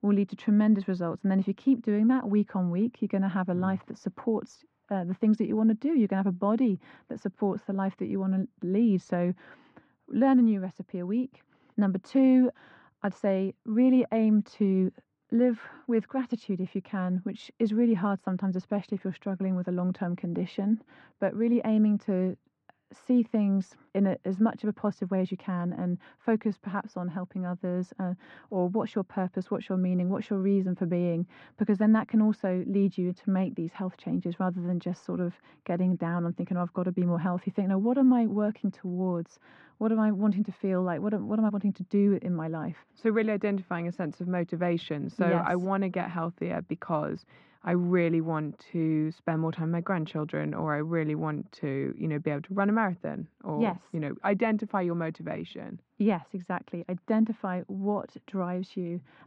will lead to tremendous results and then if you keep doing that week on week, you're going to have a life that supports uh, the things that you want to do. You're going to have a body that supports the life that you want to lead. So, learn a new recipe a week. Number two, I'd say really aim to live with gratitude if you can, which is really hard sometimes, especially if you're struggling with a long term condition. But, really aiming to See things in a, as much of a positive way as you can, and focus perhaps on helping others. Uh, or what's your purpose? What's your meaning? What's your reason for being? Because then that can also lead you to make these health changes, rather than just sort of getting down and thinking, oh, "I've got to be more healthy." Think, "No, what am I working towards? What am I wanting to feel like? What am, what am I wanting to do in my life?" So really identifying a sense of motivation. So yes. I want to get healthier because I really want to spend more time with my grandchildren, or I really want to, you know, be able to run. a marathon or yes. you know, identify your motivation. Yes, exactly. Identify what drives you